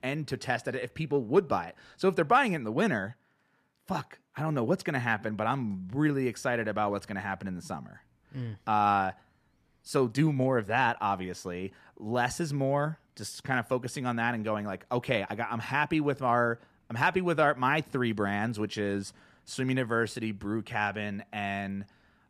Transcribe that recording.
and to test it if people would buy it so if they're buying it in the winter fuck i don't know what's going to happen but i'm really excited about what's going to happen in the summer mm. uh so do more of that obviously less is more just kind of focusing on that and going like okay i got i'm happy with our i'm happy with our my three brands which is swim university brew cabin and